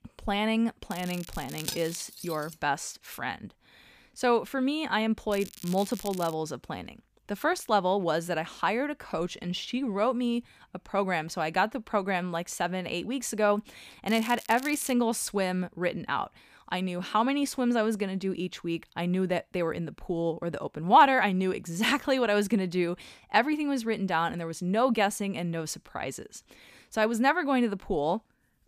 Planning, planning, planning is your best friend. So, for me, I employed multiple levels of planning. The first level was that I hired a coach and she wrote me a program. So, I got the program like seven, eight weeks ago and it had every single swim written out. I knew how many swims I was gonna do each week. I knew that they were in the pool or the open water. I knew exactly what I was gonna do. Everything was written down and there was no guessing and no surprises. So, I was never going to the pool